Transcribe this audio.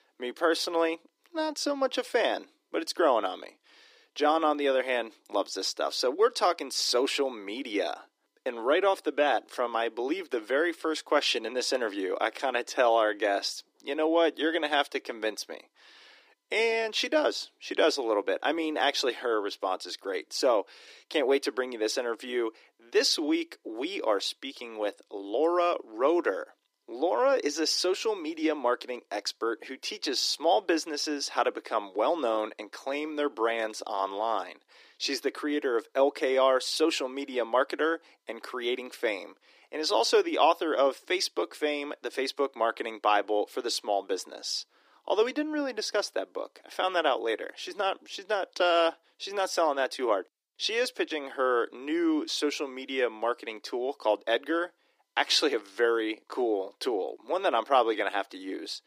Me personally, not so much a fan, but it's growing on me. John, on the other hand, loves this stuff. So, we're talking social media. And right off the bat, from I believe the very first question in this interview, I kind of tell our guest, you know what? You're going to have to convince me. And she does. She does a little bit. I mean, actually, her response is great. So, can't wait to bring you this interview. This week, we are speaking with Laura Roeder. Laura is a social media marketing expert who teaches small businesses how to become well known and claim their brands online. She's the creator of LKR, Social Media Marketer and Creating Fame, and is also the author of Facebook Fame, The Facebook Marketing Bible for the Small Business. Although we didn't really discuss that book, I found that out later. She's not, she's not, uh, she's not selling that too hard. She is pitching her new social media marketing tool called Edgar actually a very cool tool one that i'm probably going to have to use